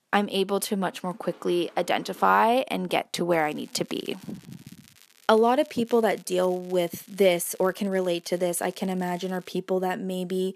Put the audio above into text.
i'm able to much more quickly identify and get to where i need to be a lot of people that deal with this or can relate to this, I can imagine, are people that maybe